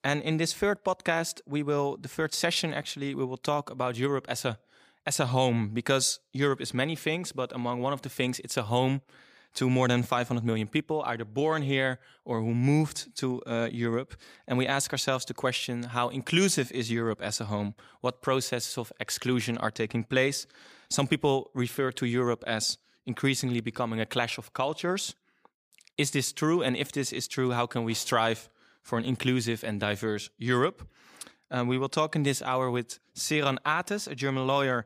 And in this third podcast, we will the third session actually we will talk about Europe as a as a home, because Europe is many things, but among one of the things, it's a home to more than 500 million people, either born here or who moved to uh, Europe. And we ask ourselves the question how inclusive is Europe as a home? What processes of exclusion are taking place? Some people refer to Europe as increasingly becoming a clash of cultures. Is this true? And if this is true, how can we strive for an inclusive and diverse Europe? Uh, we will talk in this hour with Siran Ates, a German lawyer